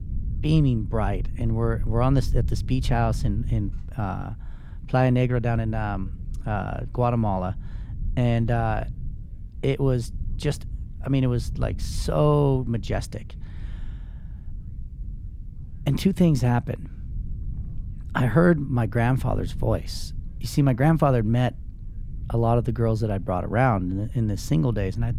beaming bright, and we're we're on this at this beach house in in uh, Playa Negra down in um, uh, Guatemala, and uh, it was just i mean it was like so majestic and two things happened i heard my grandfather's voice you see my grandfather had met a lot of the girls that i brought around in the, in the single days and i,